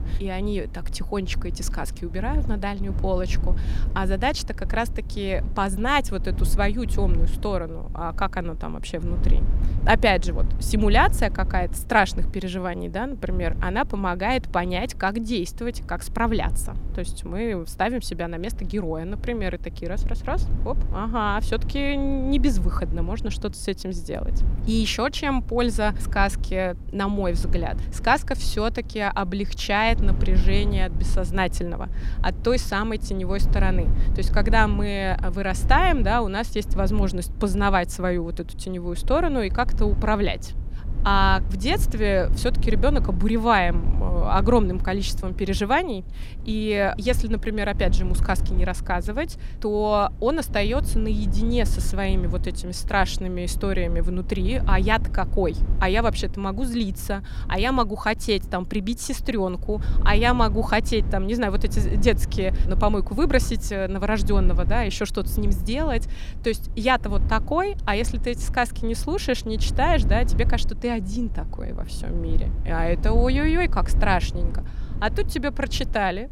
И они так тихонечко эти сказки убирают на дальнюю полочку. А задача-то как раз-таки познать вот эту свою темную сторону, а как она там вообще внутри. Опять же, вот симуляция какая-то страшных переживаний, да, например, она помогает понять, как действовать, как справляться. То есть мы ставим себя на место героя, например, и такие раз-раз-раз, оп, ага, все таки не безвыходно, можно что-то с этим сделать. И еще чем польза сказки, на мой взгляд, сказка все таки облегчает, например, от бессознательного от той самой теневой стороны то есть когда мы вырастаем да у нас есть возможность познавать свою вот эту теневую сторону и как-то управлять а в детстве все-таки ребенок обуреваем огромным количеством переживаний и если например опять же ему сказки не рассказывать то он остается наедине со своими вот этими страшными историями внутри а яд какой а я вообще-то могу злиться, а я могу хотеть там прибить сестренку, а я могу хотеть там, не знаю, вот эти детские на помойку выбросить новорожденного, да, еще что-то с ним сделать. То есть я-то вот такой, а если ты эти сказки не слушаешь, не читаешь, да, тебе кажется, что ты один такой во всем мире. А это ой-ой-ой, как страшненько. А тут тебе прочитали,